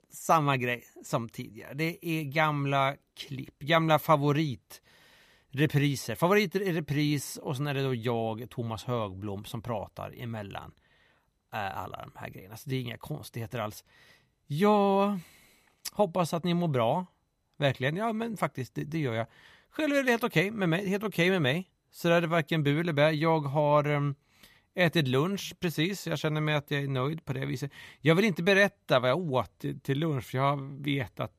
samma grej som tidigare. Det är gamla klipp, gamla favoritrepriser repriser. Favoriter är repris och sen är det då jag, Thomas Högblom, som pratar emellan. Alla de här grejerna. Så det är inga konstigheter alls. Jag hoppas att ni mår bra. Verkligen? Ja, men faktiskt, det, det gör jag. Själv är det helt okej okay med mig. Helt okej okay med mig. Så där är det varken bu eller bär. Jag har ätit lunch precis. Jag känner mig att jag är nöjd på det viset. Jag vill inte berätta vad jag åt till lunch. För Jag vet att